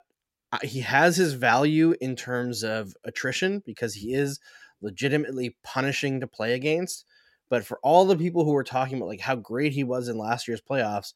he has his value in terms of attrition because he is legitimately punishing to play against. But for all the people who were talking about like how great he was in last year's playoffs,